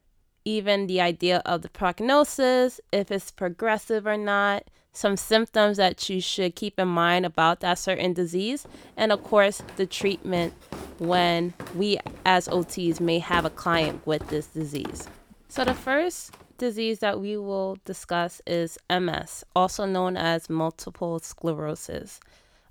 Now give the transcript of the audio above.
even the idea of the prognosis, if it's progressive or not, some symptoms that you should keep in mind about that certain disease, and of course the treatment when we as OTs may have a client with this disease. So the first disease that we will discuss is ms also known as multiple sclerosis